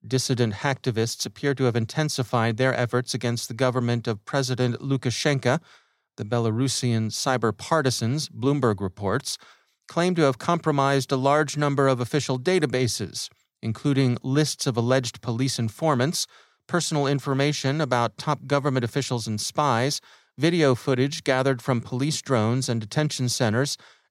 dissident hacktivists appear to have intensified their efforts against the government of president lukashenko the Belarusian cyber partisans, Bloomberg reports, claim to have compromised a large number of official databases, including lists of alleged police informants, personal information about top government officials and spies, video footage gathered from police drones and detention centers,